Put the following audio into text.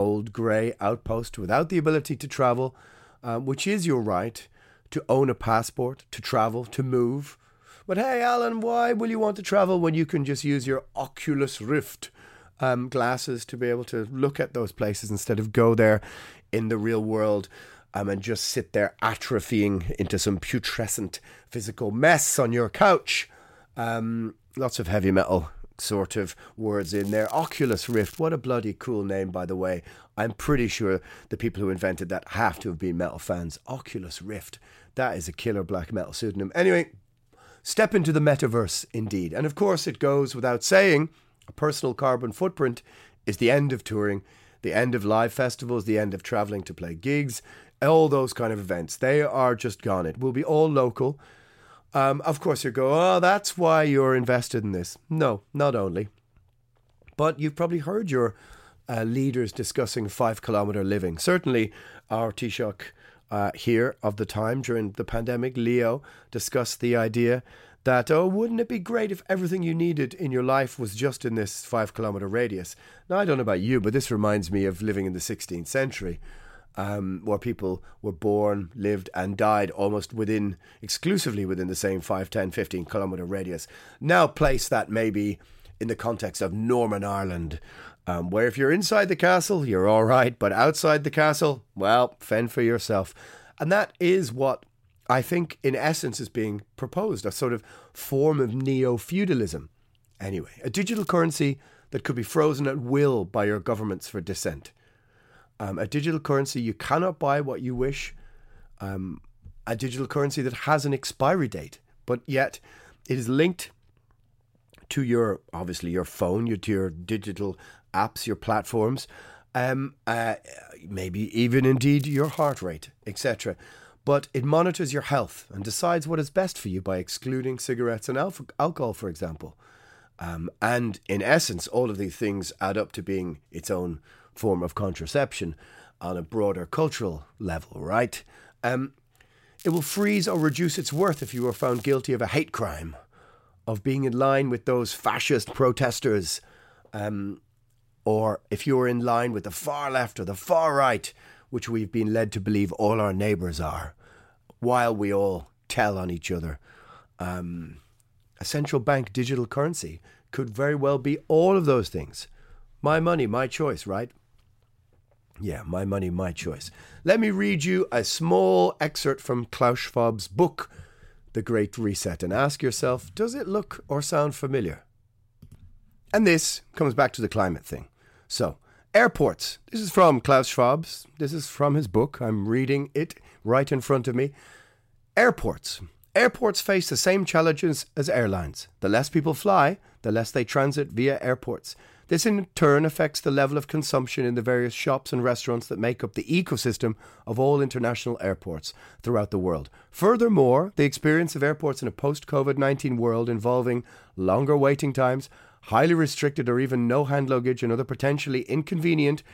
grey outpost without the ability to travel uh, which is your right to own a passport to travel to move but hey, Alan, why will you want to travel when you can just use your Oculus Rift um, glasses to be able to look at those places instead of go there in the real world um, and just sit there atrophying into some putrescent physical mess on your couch? Um, lots of heavy metal sort of words in there. Oculus Rift, what a bloody cool name, by the way. I'm pretty sure the people who invented that have to have been metal fans. Oculus Rift, that is a killer black metal pseudonym. Anyway. Step into the metaverse, indeed. And of course, it goes without saying a personal carbon footprint is the end of touring, the end of live festivals, the end of traveling to play gigs, all those kind of events. They are just gone. It will be all local. Um, of course, you go, oh, that's why you're invested in this. No, not only. But you've probably heard your uh, leaders discussing five kilometer living. Certainly, our Taoiseach. Uh, here of the time during the pandemic, Leo discussed the idea that oh, wouldn't it be great if everything you needed in your life was just in this five-kilometer radius? Now I don't know about you, but this reminds me of living in the 16th century, um, where people were born, lived, and died almost within exclusively within the same five, ten, fifteen-kilometer radius. Now place that maybe. In the context of Norman Ireland, um, where if you're inside the castle, you're all right, but outside the castle, well, fend for yourself. And that is what I think, in essence, is being proposed a sort of form of neo feudalism. Anyway, a digital currency that could be frozen at will by your governments for dissent. Um, a digital currency you cannot buy what you wish. Um, a digital currency that has an expiry date, but yet it is linked to your obviously your phone your, to your digital apps your platforms um, uh, maybe even indeed your heart rate etc but it monitors your health and decides what is best for you by excluding cigarettes and alcohol for example um, and in essence all of these things add up to being its own form of contraception on a broader cultural level right um, it will freeze or reduce its worth if you are found guilty of a hate crime of being in line with those fascist protesters, um, or if you're in line with the far left or the far right, which we've been led to believe all our neighbors are, while we all tell on each other. Um, a central bank digital currency could very well be all of those things. My money, my choice, right? Yeah, my money, my choice. Let me read you a small excerpt from Klaus Schwab's book the great reset and ask yourself does it look or sound familiar and this comes back to the climate thing so airports this is from klaus schwab's this is from his book i'm reading it right in front of me airports airports face the same challenges as airlines the less people fly the less they transit via airports this in turn affects the level of consumption in the various shops and restaurants that make up the ecosystem of all international airports throughout the world. Furthermore, the experience of airports in a post COVID 19 world involving longer waiting times, highly restricted or even no hand luggage, and other potentially inconvenient